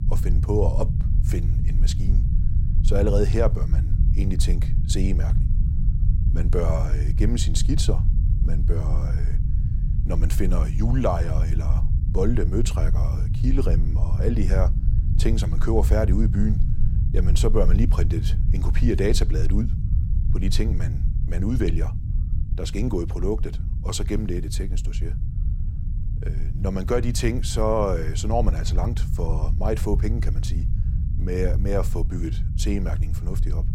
og finde på at opfinde en maskine, så allerede her bør man egentlig tænke CE-mærkning. Man bør øh, gemme sine skitser, man bør, øh, når man finder julelejer eller bolde, møtrækker, kilrem og alle de her ting, som man køber færdigt ude i byen, jamen så bør man lige printe en kopi af databladet ud på de ting, man, man udvælger, der skal indgå i produktet, og så gemme det i det teknisk dossier. Når man gør de ting, så, så når man altså langt for meget få penge, kan man sige, med, med at få bygget CE-mærkningen fornuftigt op.